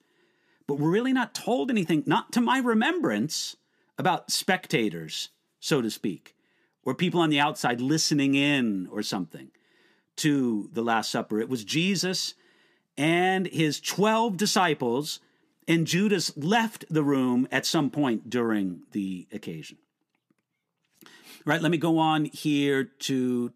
But we're really not told anything, not to my remembrance, about spectators, so to speak, or people on the outside listening in or something to the Last Supper. It was Jesus and his 12 disciples. And Judas left the room at some point during the occasion. Right, let me go on here to